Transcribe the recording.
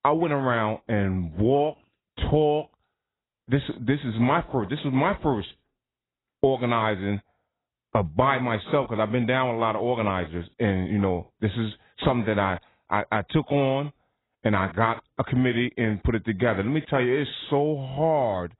I went around and walked, talked. This this is my first, this was my first organizing uh, by myself because I've been down with a lot of organizers. And, you know, this is something that I, I, I took on and I got a committee and put it together. Let me tell you, it's so hard